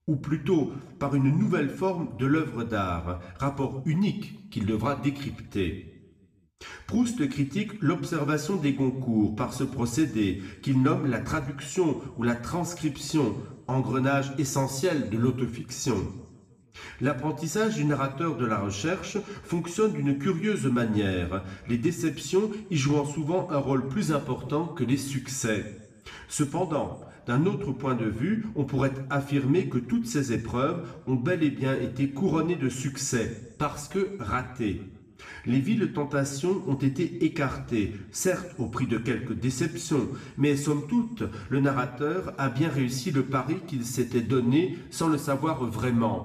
ou plutôt par une nouvelle forme de l'œuvre d'art, rapport unique qu'il devra décrypter. Proust critique l'observation des Goncourt par ce procédé qu'il nomme la traduction ou la transcription, engrenage essentiel de l'autofiction. L'apprentissage du narrateur de la recherche fonctionne d'une curieuse manière, les déceptions y jouant souvent un rôle plus important que les succès. Cependant, d'un autre point de vue, on pourrait affirmer que toutes ces épreuves ont bel et bien été couronnées de succès, parce que ratées. Les viles tentations ont été écartées, certes au prix de quelques déceptions, mais somme toute, le narrateur a bien réussi le pari qu'il s'était donné sans le savoir vraiment.